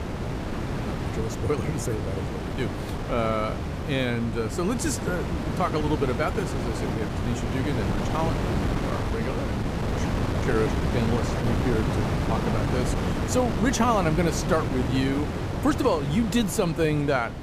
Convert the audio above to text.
uh, not much of a spoiler to say that is what they do uh, and uh, so let's just uh, talk a little bit about this as i say we have tanisha dugan and rich holland uh, two of our regular and much cherished panelists uh, here to talk about this so rich holland i'm going to start with you first of all you did something that